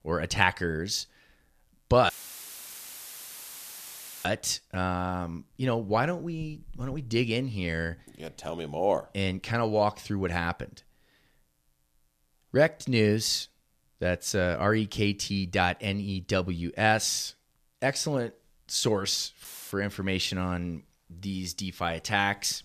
or attackers but um, you know why don't we why don't we dig in here yeah tell me more and kind of walk through what happened wrecked news that's uh, rekt.news. Excellent source for information on these DeFi attacks.